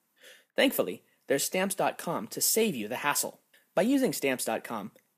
Thankfully, there's stamps.com to save you the hassle. By using stamps.com,